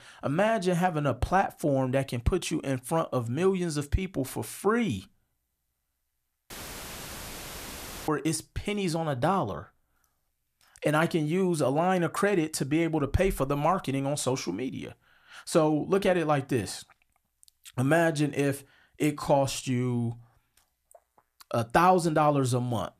imagine having a platform that can put you in front of millions of people for free for it it's pennies on a dollar and I can use a line of credit to be able to pay for the marketing on social media. So look at it like this Imagine if it costs you $1,000 a month